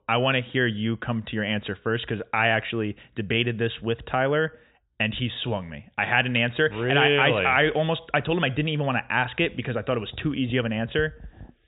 i want to hear you come to your answer first because i actually debated this with tyler and he swung me i had an answer really? and I, I, I almost i told him i didn't even want to ask it because i thought it was too easy of an answer